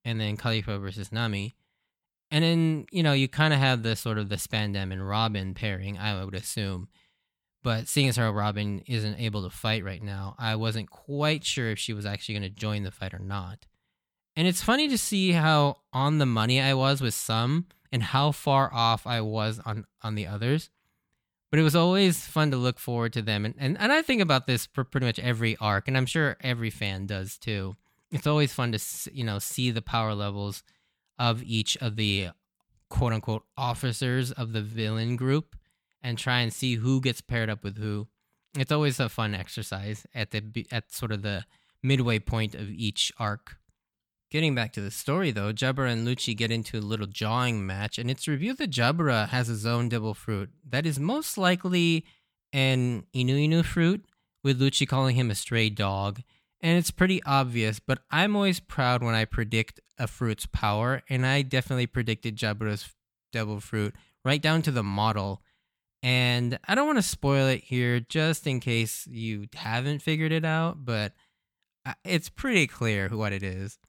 and then khalifa versus nami and then you know you kind of have the sort of the spandam and robin pairing i would assume but seeing as how robin isn't able to fight right now i wasn't quite sure if she was actually going to join the fight or not and it's funny to see how on the money I was with some and how far off I was on, on the others. But it was always fun to look forward to them. And, and, and I think about this for pretty much every arc. And I'm sure every fan does too. It's always fun to see, you know see the power levels of each of the quote unquote officers of the villain group and try and see who gets paired up with who. It's always a fun exercise at the, at sort of the midway point of each arc. Getting back to the story though, Jabra and Luchi get into a little jawing match, and it's revealed that Jabra has his own devil fruit that is most likely an Inu Inu fruit, with Luchi calling him a stray dog. And it's pretty obvious, but I'm always proud when I predict a fruit's power, and I definitely predicted Jabra's f- double fruit right down to the model. And I don't want to spoil it here just in case you haven't figured it out, but I- it's pretty clear what it is.